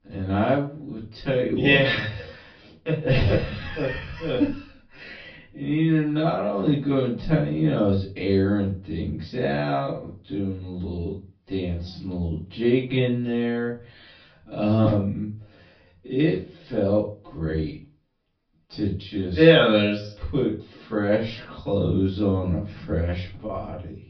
and i will tell you yeah. what and you know not only going to you know i was airing things out doing a little dancing a little jig in there um it felt great to just yeah, there's- put fresh clothes on a fresh body